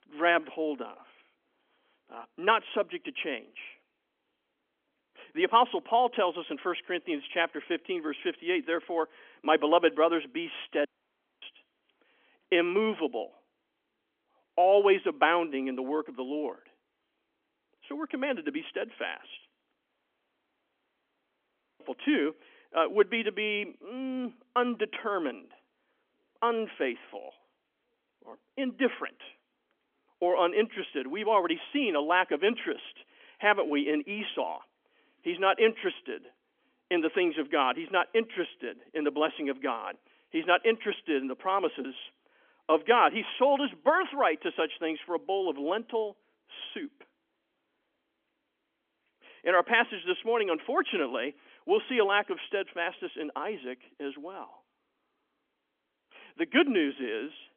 Grabbed hold of, uh, not subject to change. The Apostle Paul tells us in 1 Corinthians chapter 15, verse 58: therefore, my beloved brothers, be steadfast, immovable, always abounding in the work of the Lord. So we're commanded to be steadfast. helpful too, uh, would be to be mm, undetermined. Unfaithful or indifferent or uninterested. We've already seen a lack of interest, haven't we, in Esau? He's not interested in the things of God. He's not interested in the blessing of God. He's not interested in the promises of God. He sold his birthright to such things for a bowl of lentil soup. In our passage this morning, unfortunately, we'll see a lack of steadfastness in Isaac as well. The good news is